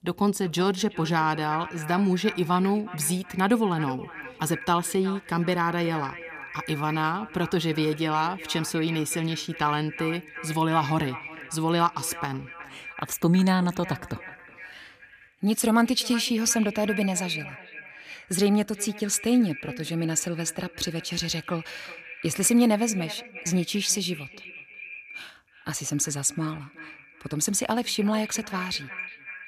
dokonce George požádal, zda může Ivanu vzít na dovolenou a zeptal se jí, kam by ráda jela. A Ivana, protože věděla, v čem jsou její nejsilnější talenty, zvolila hory, zvolila Aspen. A vzpomíná na to takto. Nic romantičtějšího jsem do té doby nezažila. Zřejmě to cítil stejně, protože mi na Silvestra při večeři řekl, jestli si mě nevezmeš, zničíš si život. Asi jsem se zasmála. Potom jsem si ale všimla, jak se tváří.